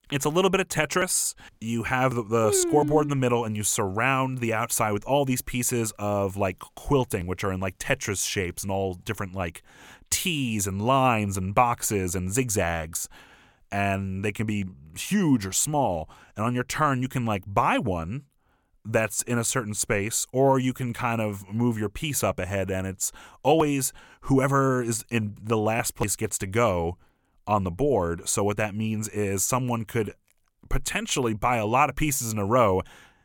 It's a little bit of Tetris. you have the scoreboard in the middle and you surround the outside with all these pieces of like quilting, which are in like tetris shapes and all different like T's and lines and boxes and zigzags. And they can be huge or small. And on your turn, you can like buy one that's in a certain space or you can kind of move your piece up ahead and it's always whoever is in the last place gets to go, on the board so what that means is someone could potentially buy a lot of pieces in a row